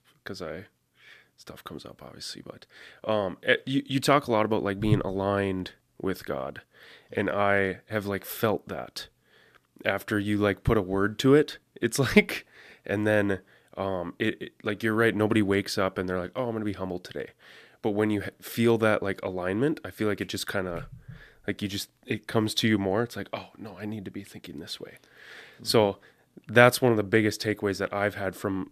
because I stuff comes up obviously. But um, you, you talk a lot about like being aligned with God, and I have like felt that after you like put a word to it, it's like and then um it, it like you're right. Nobody wakes up and they're like, oh, I'm gonna be humble today, but when you feel that like alignment, I feel like it just kind of like you just, it comes to you more. It's like, oh, no, I need to be thinking this way. Mm-hmm. So that's one of the biggest takeaways that I've had from